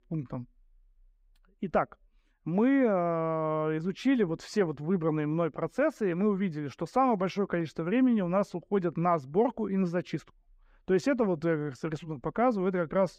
пунктам. Итак. Мы э, изучили вот все вот выбранные мной процессы, и мы увидели, что самое большое количество времени у нас уходит на сборку и на зачистку. То есть это вот я с показываю, это как раз